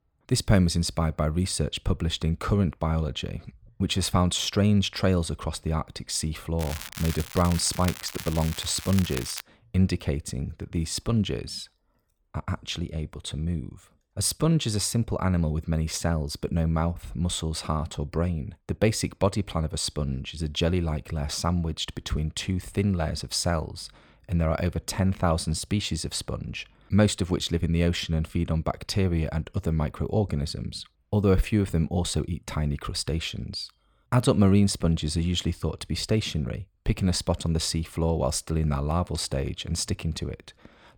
This poem is inspired by research published in Current Biology, which has found strange trails across the Arctic sea floor, made of brown spikes that belong to sponges, indicating that these sponges are actually able to move. A sponge is a simple animal with many cells, but no mouth, muscles, heart, or brain. The basic body plan of a sponge is a jelly-like layer sandwiched between two thin layers of cells, and there are over 10,000 species of sponge most of which live in the ocean and feed on bacteria and other microorganisms although a few of them also eat tiny crustaceans adult marine sponges are usually thought to be stationary picking a spot on the seafloor while still in their larval stage and sticking to it